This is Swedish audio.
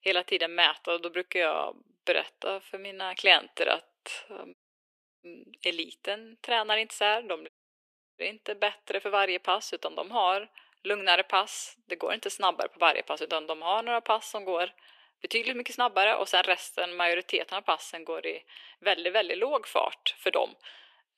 hela tiden mäta och då brukar jag berätta för mina klienter att um, eliten tränar inte så här, de blir inte bättre för varje pass utan de har lugnare pass, det går inte snabbare på varje pass utan de har några pass som går betydligt mycket snabbare och sen resten, majoriteten av passen går i väldigt, väldigt låg fart för dem,